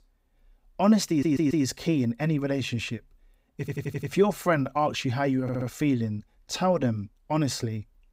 Honesty is key in any relationship. If your friend asks you how you are feeling, tell them honestly.